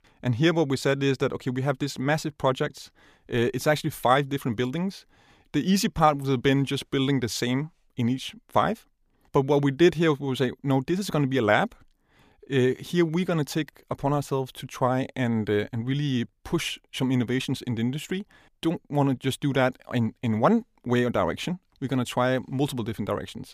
And here, what we said is that, okay, we have this massive project. Uh, it's actually five different buildings. The easy part would have been just building the same in each five but what we did here was we say, no, this is going to be a lab. Uh, here we're going to take upon ourselves to try and, uh, and really push some innovations in the industry. don't want to just do that in, in one way or direction. we're going to try multiple different directions.